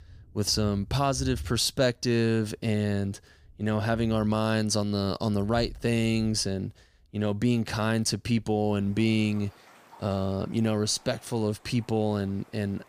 with some positive perspective and you know having our minds on the on the right things and you know being kind to people and being uh you know respectful of people and and